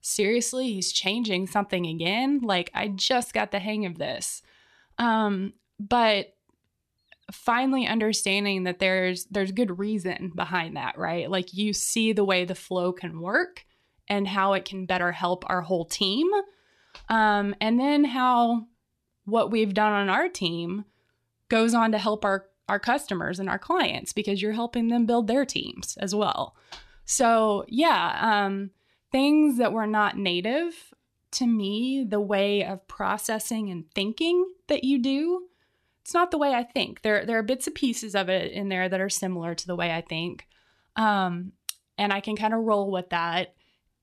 seriously he's changing something again like i just got the hang of this um, but finally understanding that there's there's good reason behind that right like you see the way the flow can work and how it can better help our whole team um, and then, how what we've done on our team goes on to help our, our customers and our clients because you're helping them build their teams as well. So, yeah, um, things that were not native to me, the way of processing and thinking that you do, it's not the way I think. There, there are bits and pieces of it in there that are similar to the way I think. Um, and I can kind of roll with that